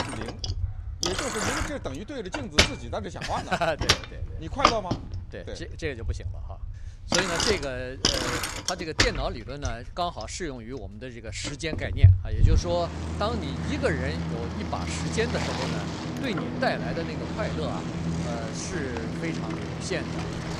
是零。也就是您这等于对着镜子自己在这讲话呢，对对对，你快乐吗？对，对这这个就不行了哈。所以呢，这个呃，它这个电脑理论呢，刚好适用于我们的这个时间概念啊。也就是说，当你一个人有一把时间的时候呢，对你带来的那个快乐啊。呃，是非常有限的